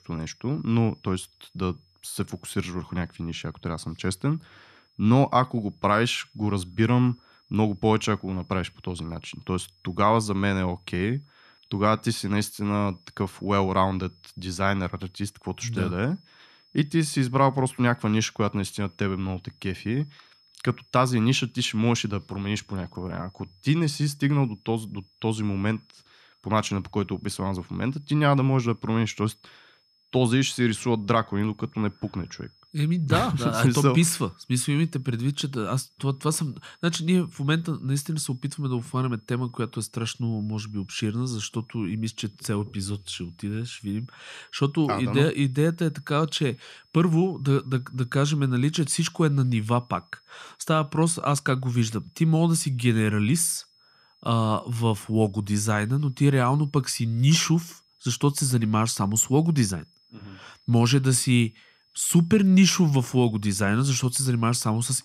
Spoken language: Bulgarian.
нещо, но т.е. да се фокусираш върху някакви ниши, ако трябва да съм честен. Но ако го правиш, го разбирам много повече, ако го направиш по този начин, т.е. тогава за мен е ОК, okay, тогава ти си наистина такъв well-rounded дизайнер, артист, каквото ще да, да е. И ти си избрал просто някаква ниша, която наистина тебе много те кефи. Като тази ниша ти ще можеш да промениш по някакво време. Ако ти не си стигнал до този, до този момент, по начина по който описвам за момента, ти няма да можеш да промениш. Тоест, този, този ще се рисува дракони, докато не пукне човек. Еми да, да то писва. В смисъл имате предвид, че да, аз това, това съм... Значи, Ние в момента наистина се опитваме да оформяме тема, която е страшно може би обширна, защото и мисля, че цел епизод ще отидеш, ще видим. Защото а, идея, да. идеята е така, че първо да, да, да кажем, че всичко е на нива пак. Става въпрос, аз как го виждам. Ти мога да си генералист а, в лого дизайна, но ти реално пък си нишов, защото се занимаваш само с лого дизайн. Mm-hmm. Може да си супер нишов в лого дизайна, защото се занимаваш само с